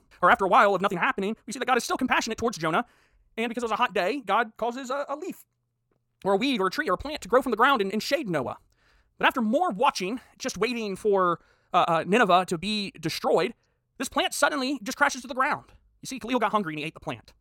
Or after a while of nothing happening, we see that God is still compassionate towards Jonah. And because it was a hot day, God causes a, a leaf or a weed or a tree or a plant to grow from the ground and, and shade Noah. But after more watching, just waiting for uh, uh, Nineveh to be destroyed, this plant suddenly just crashes to the ground. You see, Khalil got hungry and he ate the plant.